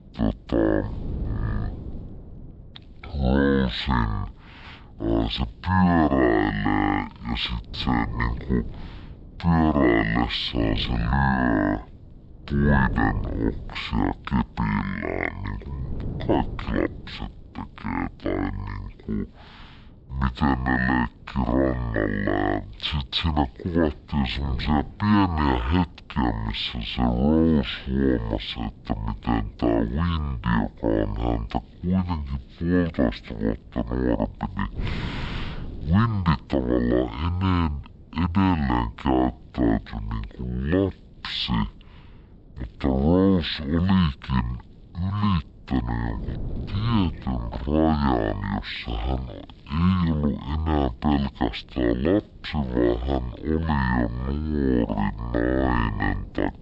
tota, m- Rosein se pyöräilee, ja sitten se niinku, pyöräillessään se lyö puiden oksia kepillään, niin kuin kaikki lapset tekee, tai niin kuin, miten ne leikki rannalla. Sitten siinä kuvattiin semmoisia pieniä hetkiä, missä se Rose huomasi, että miten tämä Windy, joka on häntä kuitenkin puolitoista vuotta nuorempi, niin Windy tavallaan edelleen, edelleen käyttäytyy niin kuin lapsi, mutta Rose olikin ylittänyt jonkun tietyn rajan, jossa hän ei ollut enää pelkästään lapsi, vaan hän oli jo nuori nainen tai